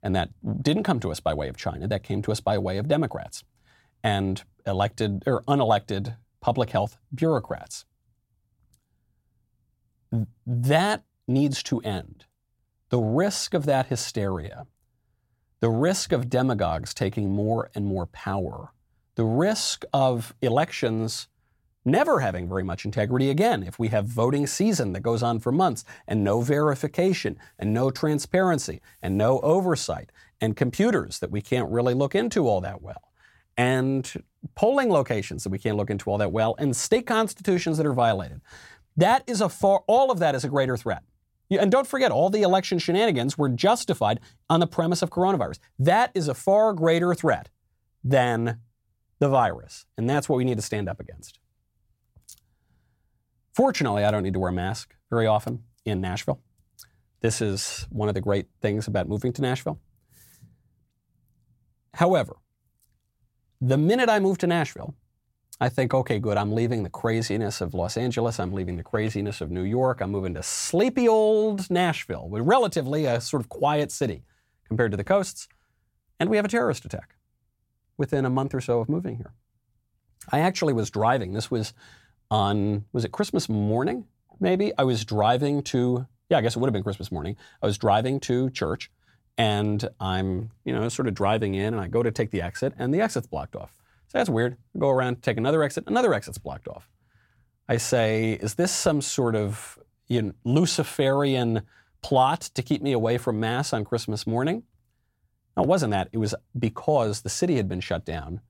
And that didn't come to us by way of China, that came to us by way of Democrats and elected or unelected public health bureaucrats. That needs to end. The risk of that hysteria, the risk of demagogues taking more and more power, the risk of elections. Never having very much integrity again if we have voting season that goes on for months and no verification and no transparency and no oversight and computers that we can't really look into all that well and polling locations that we can't look into all that well and state constitutions that are violated. That is a far, all of that is a greater threat. And don't forget, all the election shenanigans were justified on the premise of coronavirus. That is a far greater threat than the virus. And that's what we need to stand up against. Fortunately, I don't need to wear a mask very often in Nashville. This is one of the great things about moving to Nashville. However, the minute I move to Nashville, I think, okay, good, I'm leaving the craziness of Los Angeles. I'm leaving the craziness of New York. I'm moving to sleepy old Nashville, with relatively a sort of quiet city compared to the coasts. And we have a terrorist attack within a month or so of moving here. I actually was driving. This was on was it christmas morning maybe i was driving to yeah i guess it would have been christmas morning i was driving to church and i'm you know sort of driving in and i go to take the exit and the exit's blocked off so that's weird I go around take another exit another exit's blocked off i say is this some sort of you know, luciferian plot to keep me away from mass on christmas morning no it wasn't that it was because the city had been shut down